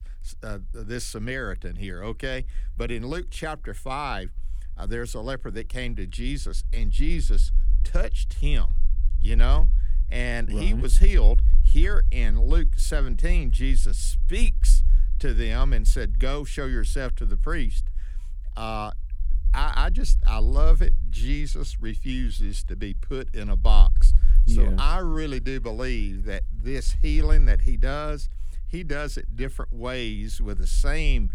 uh, this Samaritan here. Okay, but in Luke chapter five, uh, there's a leper that came to Jesus, and Jesus touched him. You know, and well, he was healed. Here in Luke 17, Jesus speaks to them and said, "Go, show yourself to the priest." Uh, I just I love it. Jesus refuses to be put in a box. So yeah. I really do believe that this healing that he does, he does it different ways with the same